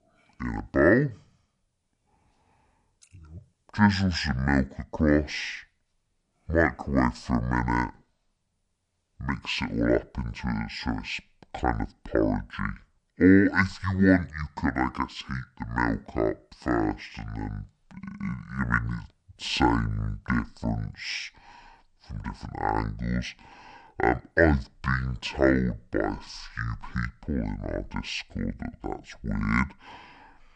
in a bowl yep. drizzle some milk across microwave for a minute mix it all up into it so it's kind of porridgey or if you want you could i guess heat the milk up first and then i mean same difference from different angles, um, I've been told by a few people in our Discord that that's weird.